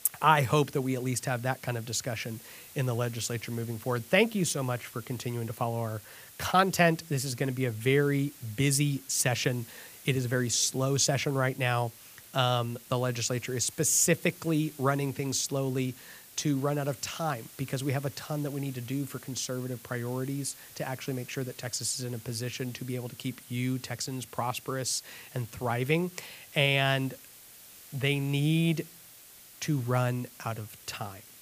I hope that we at least have that kind of discussion in the legislature moving forward. Thank you so much for continuing to follow our content. This is going to be a very busy session, it is a very slow session right now. Um, the legislature is specifically running things slowly to run out of time because we have a ton that we need to do for conservative priorities to actually make sure that Texas is in a position to be able to keep you, Texans, prosperous and thriving. And they need to run out of time.